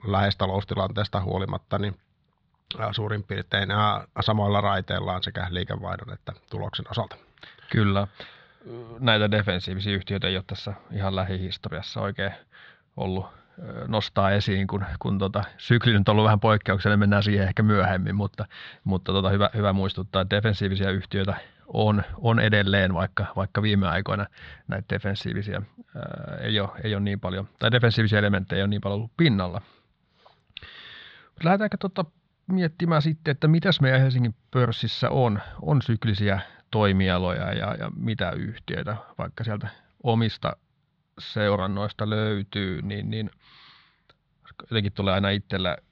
lähestaloustilanteesta huolimatta, niin suurin piirtein samoilla raiteillaan sekä liikevaihdon että tuloksen osalta. Kyllä. Näitä defensiivisiä yhtiöitä ei ole tässä ihan lähihistoriassa oikein ollut nostaa esiin, kun, kun tuota, sykli nyt on ollut vähän poikkeuksellinen, mennään siihen ehkä myöhemmin, mutta, mutta tuota, hyvä, hyvä muistuttaa, että defensiivisiä yhtiöitä on, on edelleen, vaikka, vaikka viime aikoina näitä defensiivisiä ää, ei, ole, ei ole niin paljon, tai defensiivisiä elementtejä ei ole niin paljon ollut pinnalla. Lähdetäänkö tuota, miettimään sitten, että mitäs meidän Helsingin pörssissä on, on syklisiä toimialoja ja, ja mitä yhtiöitä, vaikka sieltä omista seurannoista löytyy, niin, niin jotenkin tulee aina itsellä